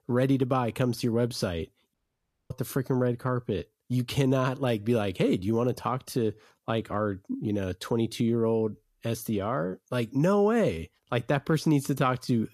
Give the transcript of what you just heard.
ready to buy comes to your website, you out the freaking red carpet. You cannot like be like, hey, do you want to talk to like our you know twenty-two-year-old? sdr like no way like that person needs to talk to